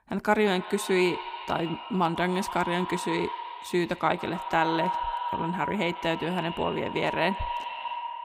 Hän karjojen kysyi, tai Mandangin karjojen kysyi syytä kaikille tälle, jolloin Harry heittäytyi hänen polvien viereen.